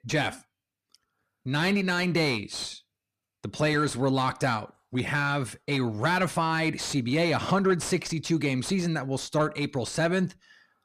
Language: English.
Jeff. Ninety-nine days, the players were locked out. We have a ratified CBA 162 game season that will start April 7th.